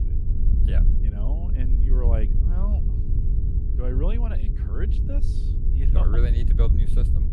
Yeah. You know, and you were like, well, do I really want to encourage this? You do know, I really need to build a new system.